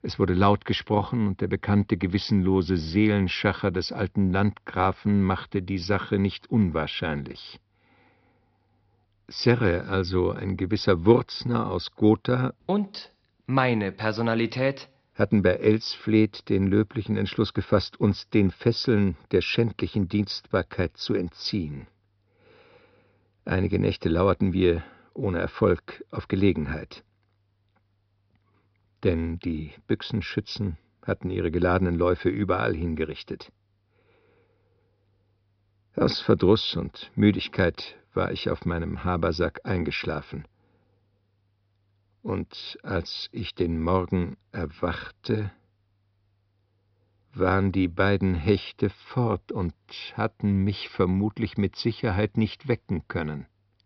Es wurde laut gesprochen, und der bekannte gewissenlose Seelenschacher des alten Landgrafen machte die Sache nicht unwahrscheinlich. Serre, also ein gewisser Wurzner aus Gotha, und meine Personalität hatten bei Elsfleth den löblichen Entschluss gefasst, uns den Fesseln der schändlichen Dienstbarkeit zu entziehen. Einige Nächte lauerten wir ohne Erfolg auf Gelegenheit. Denn die Büchsenschützen hatten ihre geladenen Läufe überall hingerichtet. Aus Verdruss und Müdigkeit war ich auf meinem Habersack eingeschlafen, und als ich den Morgen erwachte, waren die beiden Hechte fort und hatten mich vermutlich mit Sicherheit nicht wecken können.